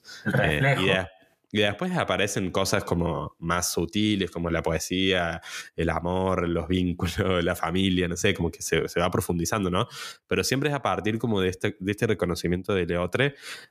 El y después aparecen cosas como más sutiles, como la poesía, el amor, los vínculos, la familia, no sé, como que se, se va profundizando, ¿no? Pero siempre es a partir como de este, de este reconocimiento de Leotre